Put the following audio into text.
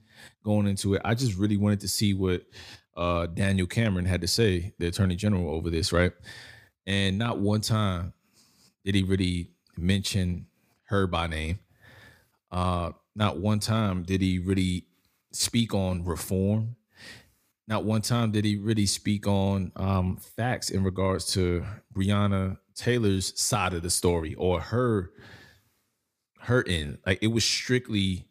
going into it. I just really wanted to see what uh, Daniel Cameron had to say, the Attorney General, over this, right? And not one time did he really mention her by name. Uh, not one time did he really speak on reform not one time did he really speak on um, facts in regards to brianna taylor's side of the story or her hurting like it was strictly